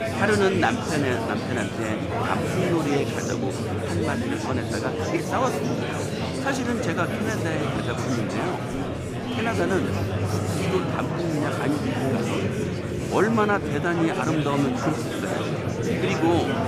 하루는 남편의 남편한테 단풍 놀이에 가자고 한마디를 꺼냈다가 크게 싸웠습니다. 사실은 제가 캐나다에 가자고 했는데요. 캐나다는 국기도 단풍 문양 아닙니까? 얼마나 대단히 아름다우면 그렇겠어요. 그리고